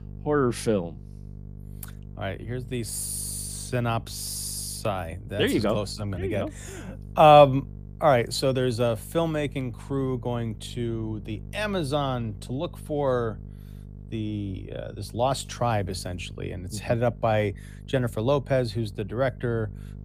horror film. All right, here's the synopsis. That's there you as go. As I'm going to get. Go. Um. All right. So there's a filmmaking crew going to the Amazon to look for. The uh, this lost tribe essentially. And it's mm-hmm. headed up by Jennifer Lopez, who's the director.